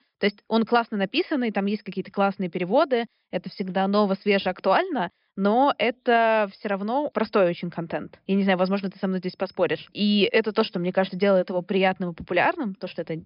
То есть он классно написанный, там есть какие-то классные переводы, это всегда ново, свеже актуально но это все равно простой очень контент. Я не знаю, возможно, ты со мной здесь поспоришь. И это то, что, мне кажется, делает его приятным и популярным, то, что это